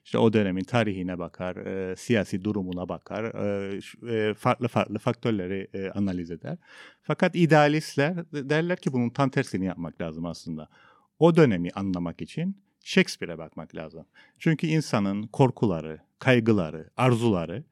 işte o dönemin tarihine bakar, siyasi durumuna bakar, farklı farklı faktörleri analiz eder. Fakat idealistler derler ki bunun tam tersini yapmak lazım aslında. O dönemi anlamak için Shakespeare'e bakmak lazım. Çünkü insanın korkuları, kaygıları, arzuları